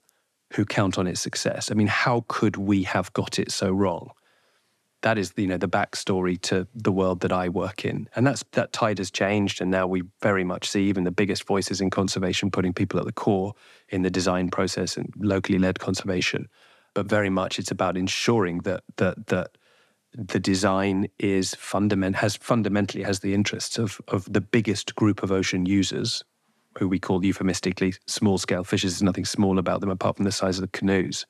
who count on its success i mean how could we have got it so wrong that is you know, the backstory to the world that I work in. And that's, that tide has changed. And now we very much see even the biggest voices in conservation putting people at the core in the design process and locally led conservation. But very much it's about ensuring that, that, that the design is fundament, has, fundamentally has the interests of, of the biggest group of ocean users, who we call euphemistically small scale fishers. There's nothing small about them apart from the size of the canoes